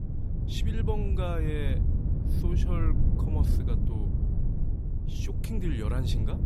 1 1번가에 소셜 커머스가 또 쇼킹딜 11시인가